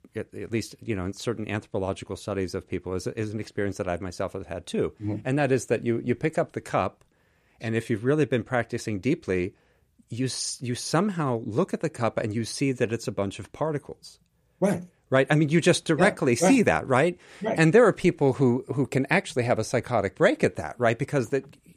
at, at least you know in certain anthropological studies of people is, is an experience that I myself have had too mm-hmm. and that is that you, you pick up the cup and if you've really been practicing deeply you you somehow look at the cup and you see that it's a bunch of particles right Right, I mean, you just directly yeah, see right. that, right? right? And there are people who, who can actually have a psychotic break at that, right? Because that,